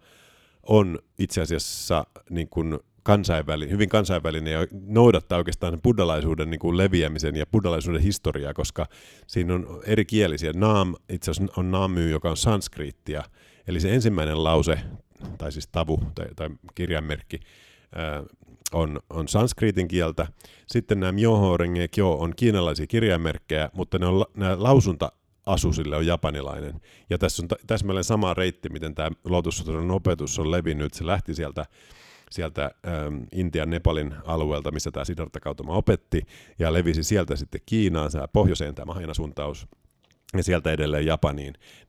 on itse asiassa hyvin kansainvälinen ja noudattaa oikeastaan buddhalaisuuden leviämisen ja buddhalaisuuden historiaa, koska siinä on eri kielisiä. naam, itse asiassa on naamy, joka on sanskriittia, eli se ensimmäinen lause, tai siis tavu tai kirjanmerkki, on, on, sanskriitin sanskritin kieltä. Sitten nämä myoho renge, on kiinalaisia kirjaimerkkejä, mutta lausunta asu on japanilainen. Ja tässä on täsmälleen sama reitti, miten tämä luotussuhteiden opetus on levinnyt. Se lähti sieltä, sieltä äm, Intian Nepalin alueelta, missä tämä Sidarta opetti, ja levisi sieltä sitten Kiinaan, sää pohjoiseen, tämä Mahajana-suuntaus, ja sieltä edelleen Japaniin,